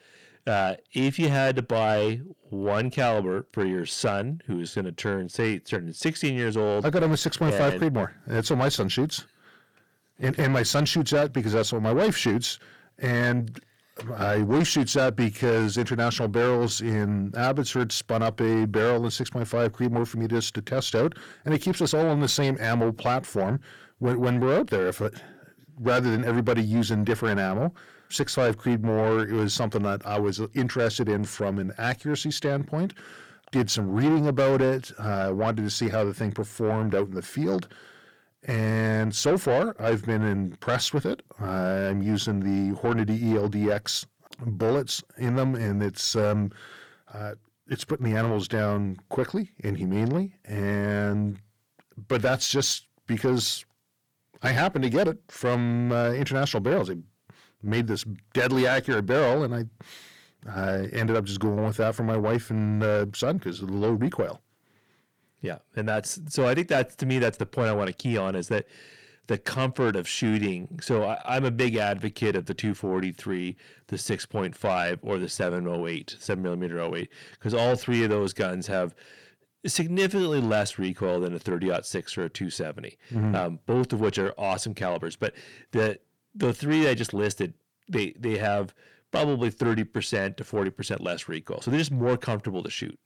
if you had to buy one caliber for your son, who is going to turn say, turn 16 years old. I got him a 6.5 Creedmoor. That's what my son shoots. And, okay. and my son shoots that because that's what my wife shoots and. I wish shoots that because international barrels in Abbotsford spun up a barrel in 6.5 Creedmoor for me just to test out, and it keeps us all on the same ammo platform when when we're out there. If it, rather than everybody using different ammo, 6.5 Creedmoor it was something that I was interested in from an accuracy standpoint. Did some reading about it. I uh, wanted to see how the thing performed out in the field and so far i've been impressed with it i'm using the hornady eldx bullets in them and it's um, uh, it's putting the animals down quickly and humanely and but that's just because i happened to get it from uh, international barrels they made this deadly accurate barrel and i i ended up just going with that for my wife and uh, son cuz of the low recoil yeah and that's so i think that's to me that's the point i want to key on is that the comfort of shooting so I, i'm a big advocate of the 243 the 6.5 or the 708 7mm 08 because all three of those guns have significantly less recoil than a 30-6 or a 270 mm-hmm. um, both of which are awesome calibers but the the three that i just listed they, they have probably 30% to 40% less recoil so they're just more comfortable to shoot